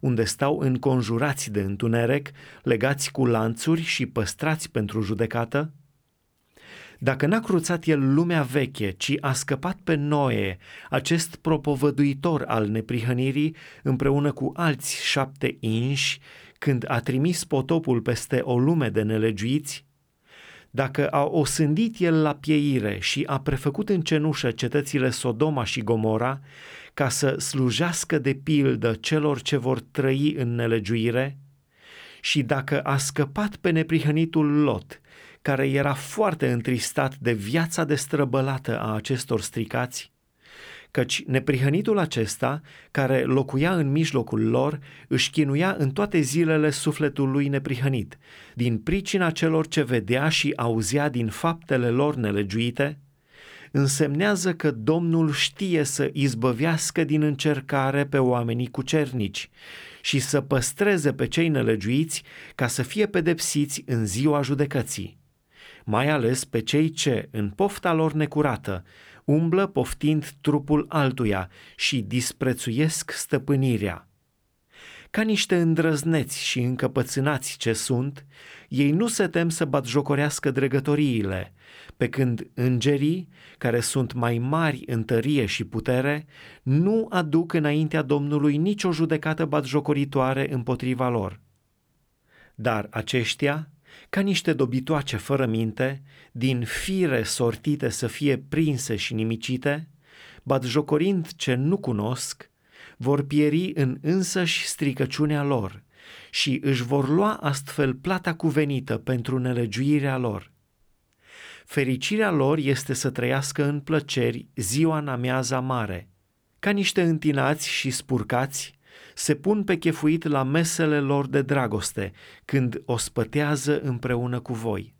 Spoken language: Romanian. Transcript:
unde stau în înconjurați de întuneric, legați cu lanțuri și păstrați pentru judecată, dacă n-a cruțat el lumea veche, ci a scăpat pe Noe, acest propovăduitor al neprihănirii, împreună cu alți șapte inși, când a trimis potopul peste o lume de nelegiuiți, dacă a osândit el la pieire și a prefăcut în cenușă cetățile Sodoma și Gomora ca să slujească de pildă celor ce vor trăi în nelegiuire, și dacă a scăpat pe neprihănitul Lot, care era foarte întristat de viața destrăbălată a acestor stricați, căci neprihănitul acesta, care locuia în mijlocul lor, își chinuia în toate zilele sufletul lui neprihănit, din pricina celor ce vedea și auzia din faptele lor nelegiuite, însemnează că Domnul știe să izbăvească din încercare pe oamenii cu cernici și să păstreze pe cei nelegiuiți ca să fie pedepsiți în ziua judecății, mai ales pe cei ce, în pofta lor necurată, umblă poftind trupul altuia și disprețuiesc stăpânirea. Ca niște îndrăzneți și încăpățânați ce sunt, ei nu se tem să batjocorească dregătoriile, pe când îngerii, care sunt mai mari în tărie și putere, nu aduc înaintea Domnului nicio judecată batjocoritoare împotriva lor. Dar aceștia, ca niște dobitoace fără minte, din fire sortite să fie prinse și nimicite, batjocorind ce nu cunosc, vor pieri în însăși stricăciunea lor și își vor lua astfel plata cuvenită pentru nelegiuirea lor. Fericirea lor este să trăiască în plăceri ziua na mare, ca niște întinați și spurcați, se pun pe chefuit la mesele lor de dragoste, când o spătează împreună cu voi.